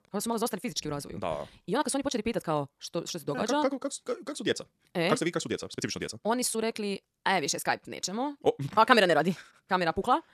Kao da su malo zaostali fizički u razvoju. Da. I onda kad su oni počeli pitati kao što, što se događa. E, kako, kako, kako, kako, kako su djeca? E, Kak vi, kako su djeca? Specifično djeca. Oni su rekli, e više Skype nećemo. O! o kamera ne radi. Kamera pukla.